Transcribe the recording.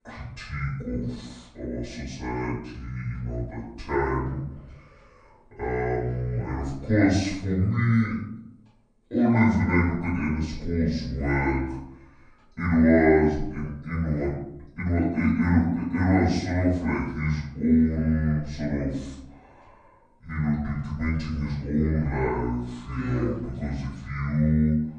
critique of our society you know at that time um and of course for me always when i look at nsco's work it was an, you know what it it it was sort of like his own sort of you know documenting his own life you yeah. know because if you